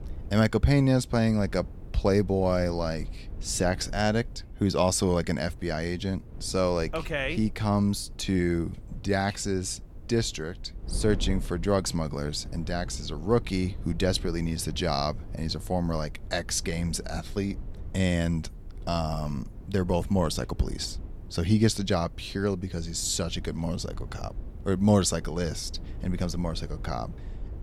and Michael Pena is playing like a playboy like sex addict who's also like an FBI agent. So like okay. he comes to Dax's district searching for drug smugglers, and Dax is a rookie who desperately needs the job, and he's a former like X Games athlete and. Um, they're both motorcycle police. So he gets the job purely because he's such a good motorcycle cop or motorcyclist and becomes a motorcycle cop.